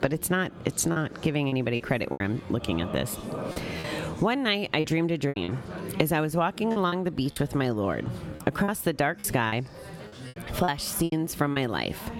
but it's not it's not giving anybody credit where i'm looking at this one night i dreamed a dream As I was walking along the beach with my Lord, across the dark sky flashed scenes from my life.